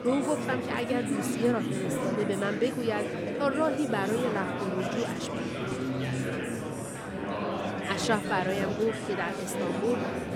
به او گفتم که اگر دوسیه را فرستاده به من بگوید تا راهی برای رفع و رجوعش پیدا کنم. اشرف برایم گفت که در استانبول